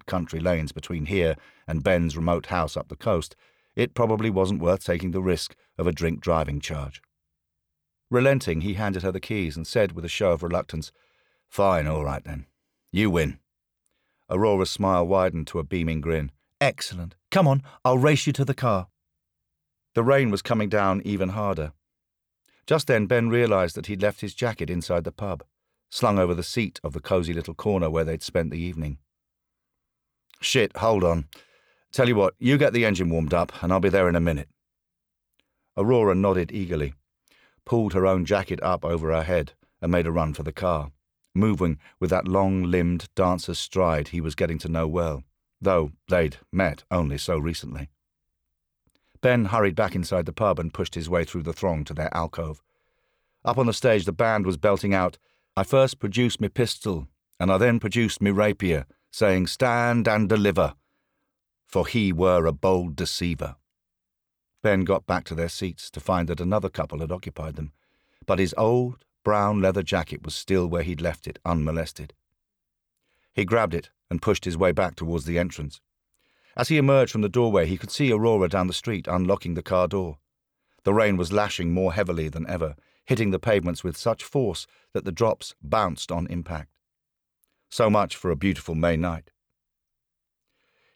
country lanes between here and Ben's remote house up the coast, it probably wasn't worth taking the risk of a drink driving charge. Relenting, he handed her the keys and said with a show of reluctance Fine, all right then. You win. Aurora's smile widened to a beaming grin. Excellent. Come on, I'll race you to the car. The rain was coming down even harder. Just then, Ben realised that he'd left his jacket inside the pub, slung over the seat of the cozy little corner where they'd spent the evening. Shit, hold on. Tell you what, you get the engine warmed up, and I'll be there in a minute. Aurora nodded eagerly, pulled her own jacket up over her head, and made a run for the car. Moving with that long limbed dancer's stride, he was getting to know well, though they'd met only so recently. Ben hurried back inside the pub and pushed his way through the throng to their alcove. Up on the stage, the band was belting out, I first produced me pistol, and I then produced me rapier, saying, Stand and deliver, for he were a bold deceiver. Ben got back to their seats to find that another couple had occupied them, but his old, Brown leather jacket was still where he'd left it, unmolested. He grabbed it and pushed his way back towards the entrance. As he emerged from the doorway, he could see Aurora down the street, unlocking the car door. The rain was lashing more heavily than ever, hitting the pavements with such force that the drops bounced on impact. So much for a beautiful May night.